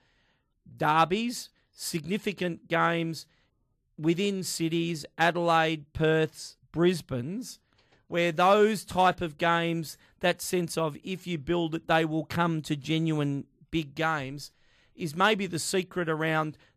derbies, significant games within cities, Adelaide, Perths, Brisbane's, where those type of games, that sense of if you build it, they will come to genuine big games, is maybe the secret around